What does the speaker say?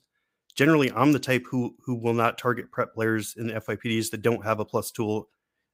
Generally, I'm the type who who will not target prep players in FYPDs that don't have a plus tool.